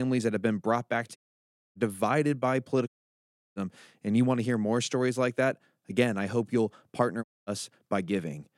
that have been brought back together, were divided by political tribalism, and you want to hear more stories like that, again, I hope you'll partner us by giving